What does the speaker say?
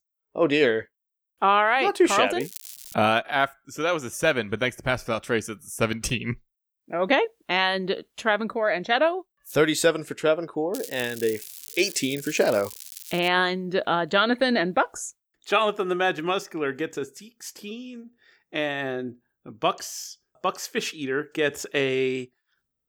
Oh dear. All right. Not too shelty. Uh, af- so that was a seven, but thanks to Pass Without Trace, it's a 17. Okay. And Travancore and Shadow? 37 for Travancore and a f- 18 for Shadow. And uh, Jonathan and Bucks? Jonathan the Magic Muscular gets a 16, and Bucks, Bucks Fish Eater gets a